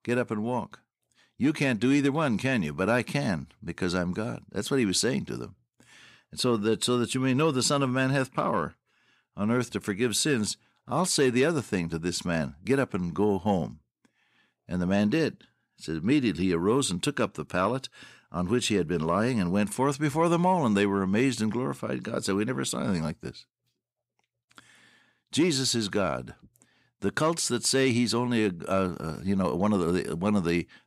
Get up and walk? You can't do either one, can you? But I can, because I'm God. That's what he was saying to them. And so that so that you may know the Son of Man hath power on earth to forgive sins, I'll say the other thing to this man. Get up and go home. And the man did. He said immediately he arose and took up the pallet on which he had been lying and went forth before them all, and they were amazed and glorified. God said, We never saw anything like this. Jesus is God. The cults that say he's only, a, a, a you know, one of the one of the